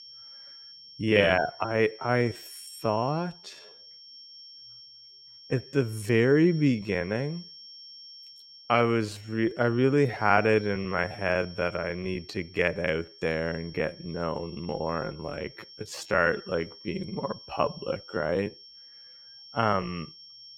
yeah, I I thought at the very beginning I was re- I really had it in my head that I need to get out there and get known more and like start like being more public, right? Um,